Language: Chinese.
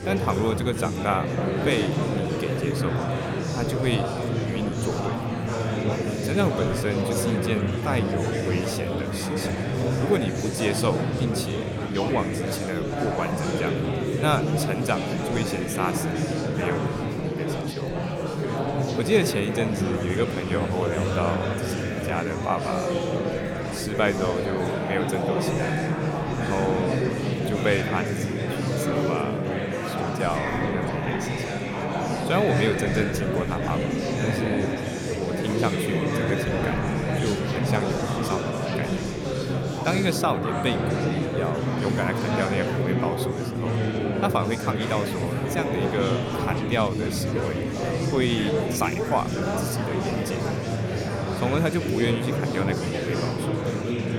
但倘若这个长大不被你给接受，它就会与你作对。成长本身就是一件带有危险的事情。如果你不接受，并且勇往直前的过关斩将，那成长就会先杀死你，还有你的星球。我记得前一阵子有一个朋友和我聊到自己家的爸爸，呃，失败之后就没有振作起来，然后就被他自己去责骂、说教这样子的一件事情。虽然我没有真正见过他爸爸了，但是。我听上去，整个听感就很像永恒少年这个概念。当一个少年被鼓励要勇敢的砍掉那些猴面包树的时候，他反而会抗议到说：这样的一个砍掉的行为会窄化自己的眼界，从而他就不愿意去砍掉那个猴面包树